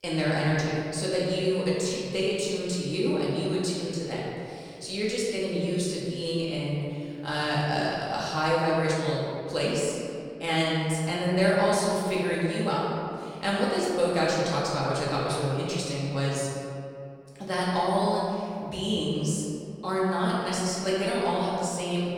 in their energy so that you attu- they attune to you and you attune to them so you're just getting used to being in uh, a, a high vibrational place and and then they're also figuring you out and what this book actually talks about which i thought was really interesting was that all beings are not necessarily like they don't all have the same